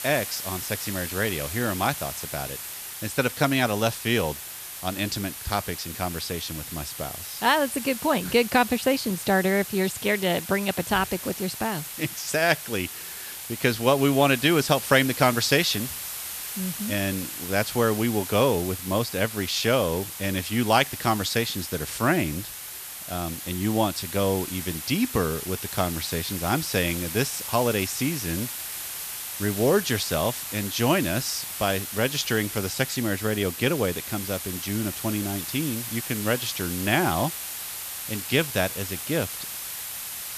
X on Sexy Marriage Radio. Here are my thoughts about it. Instead of coming out of left field on intimate topics in conversation with my spouse. Oh, that's a good point. Good conversation starter if you're scared to bring up a topic with your spouse. Exactly. Because what we want to do is help frame the conversation. Mm-hmm. And that's where we will go with most every show. And if you like the conversations that are framed um, and you want to go even deeper with the conversations, I'm saying this holiday season, reward yourself and join us by registering for the Sexy Marriage Radio Getaway that comes up in June of 2019. You can register now and give that as a gift